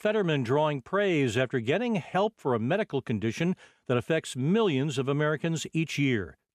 Fetterman drawing praise after getting help for a medical condition that affects millions of Americans each year